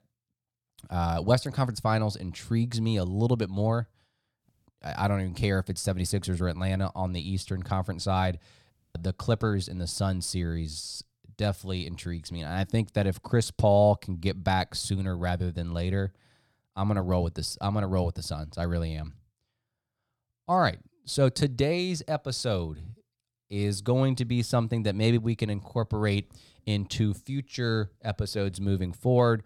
Western Conference Finals intrigues me a little bit more. I don't even care if it's 76ers or Atlanta on the Eastern Conference side. The Clippers in the Suns series definitely intrigues me, and I think that if Chris Paul can get back sooner rather than later, I'm gonna roll with this. I'm gonna roll with the Suns. I really am. All right. So today's episode is going to be something that maybe we can incorporate into future episodes moving forward.